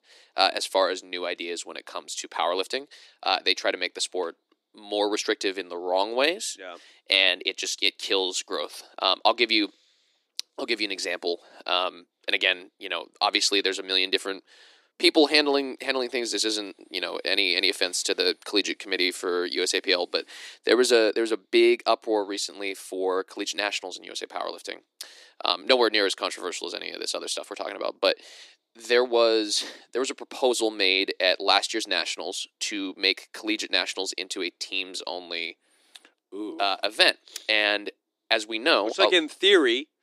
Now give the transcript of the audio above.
as far as new ideas when it comes to powerlifting uh, they try to make the sport more restrictive in the wrong ways yeah. and it just it kills growth um, i'll give you i'll give you an example um, and again you know obviously there's a million different People handling handling things. This isn't you know any any offense to the collegiate committee for USAPL, but there was a there was a big uproar recently for collegiate nationals in USA powerlifting. Um, nowhere near as controversial as any of this other stuff we're talking about, but there was there was a proposal made at last year's nationals to make collegiate nationals into a teams only Ooh. Uh, event. And as we know, Which like uh, in theory,